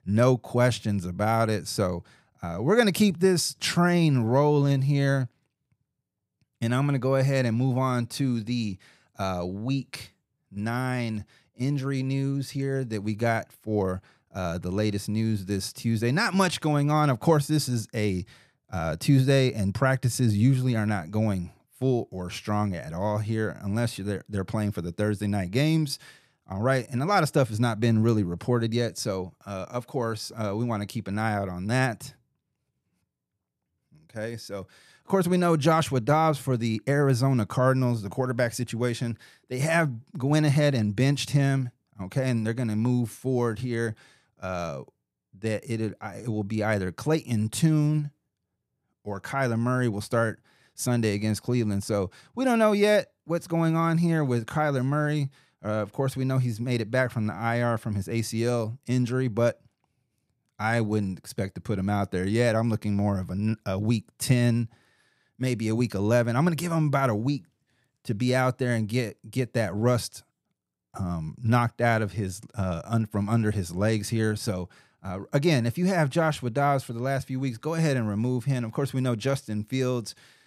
No questions about it. So, uh, we're gonna keep this train rolling here, and I'm gonna go ahead and move on to the uh, week nine injury news here that we got for uh, the latest news this Tuesday. Not much going on. Of course, this is a uh, Tuesday and practices usually are not going full or strong at all here unless you're they're, they're playing for the Thursday night games. All right and a lot of stuff has not been really reported yet. so uh, of course uh, we want to keep an eye out on that. Okay, so of course we know Joshua Dobbs for the Arizona Cardinals. The quarterback situation—they have gone ahead and benched him. Okay, and they're going to move forward here uh, that it it will be either Clayton Tune or Kyler Murray will start Sunday against Cleveland. So we don't know yet what's going on here with Kyler Murray. Uh, of course, we know he's made it back from the IR from his ACL injury, but i wouldn't expect to put him out there yet i'm looking more of a, a week 10 maybe a week 11 i'm going to give him about a week to be out there and get get that rust um, knocked out of his uh, un, from under his legs here so uh, again if you have joshua Dobbs for the last few weeks go ahead and remove him of course we know justin fields